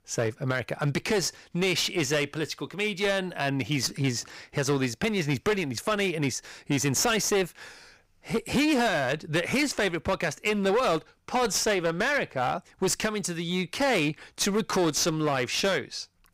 Save America. And because Nish is a political comedian and he's, he's, he has all these opinions and he's brilliant, he's funny and he's, he's incisive, he heard that his favorite podcast in the world, Pod Save America, was coming to the UK to record some live shows.